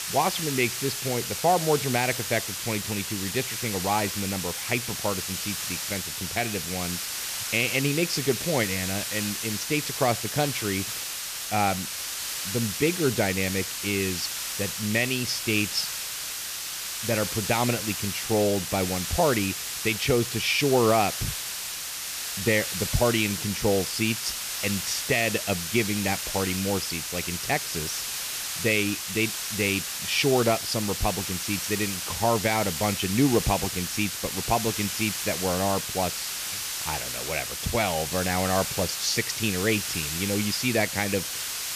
Wasserman makes this point the far more dramatic effect of twenty twenty two redistricting a rise in the number of hyper partisan seats at the expense of competitive ones a- and he makes a good point Anna and in, in states across the country um, the bigger dynamic is. That many states that are predominantly controlled by one party, they chose to shore up their the party in control seats instead of giving that party more seats. Like in Texas, they they they shored up some Republican seats. They didn't carve out a bunch of new Republican seats, but Republican seats that were an R plus I don't know whatever twelve are now an R plus sixteen or eighteen. You know, you see that kind of.